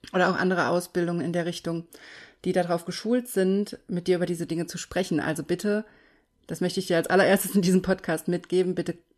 oder auch andere Ausbildungen in der Richtung, die darauf geschult sind, mit dir über diese Dinge zu sprechen. also bitte. Das möchte ich dir als allererstes in diesem Podcast mitgeben. Bitte